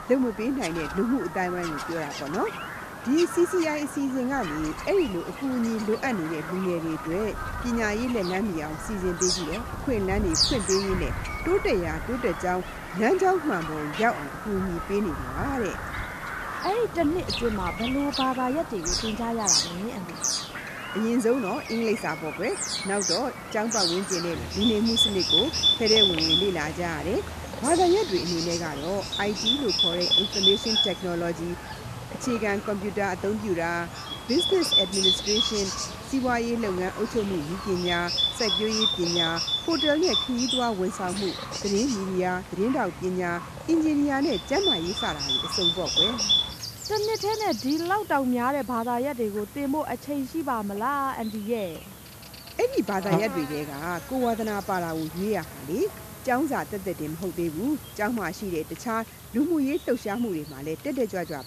လုံမပေးနိုင်တဲ့လူမှုအတိုင်းအတိုင်းကိုပြောတာပေါ့နော်။ဒီစီစီအိုင်စီစဉ်ကနေအဲ့ဒီလူအကူအညီလိုအပ်နေတဲ့လူငယ်တွေအတွက်ပညာရေးလှမ်းမြှအောင်စီစဉ်ပေးပြီးတော့အခွင့်အလမ်းတွေဖြန့်ပေးရင်းတဲ့တိုးတရတိုးတကြောင်းလမ်းကြောင်းမှန်ဖို့ရောက်အောင်အကူအညီပေးနေတာပါတဲ့အဲ့ဒီတစ်နှစ်အတွင်းမှာဘလိုဘာသာရက်တွေကိုသင်ကြားရတာလဲအန်တီအရင်ဆုံးတော့အင်္ဂလိပ်စာပေါ့ခွဲနောက်တော့စောင်းပတ်ဝင်းကျင်နေလူငယ်မှုစနစ်ကိုထဲတဲဝင်ဝင်လေ့လာကြရတယ်ဘာသာရက်တွေအနေနဲ့ကတော့ IT လို့ခေါ်တဲ့ information technology အခြေခံကွန်ပျူတာအတုံးပြူတာ business administration စီဝေးလုပ်ငန်းအ ोच्च ချုပ်မှုဒီပညာစိုက်ပျိုးရေးပညာဟိုတယ်နဲ့ခရီးသွားဝန်ဆောင်မှုသတင်းမီဒီယာသတင်းတောက်ပညာအင်ဂျင်နီယာနဲ့ကျန်းမာရေးစာရာတွေအစုံပေါက်ွယ်တနှစ်ထဲနဲ့ဒီလောက်တောင်များတဲ့ဘာသာရပ်တွေကိုသင်ဖို့အချိန်ရှိပါမလားအန်တီရဲ့အဲ့ဒီဘာသာရပ်တွေတဲကကိုဝဒနာပါတာကိုရွေးရမှာလေကျောင်းစာတက်တက်တင်မဟုတ်သေးဘူးကျောင်းမှရှိတယ်တခြားလူမှုရေးလှုပ်ရှားမှုတွေမှာလည်းတက်တက်ကြွကြ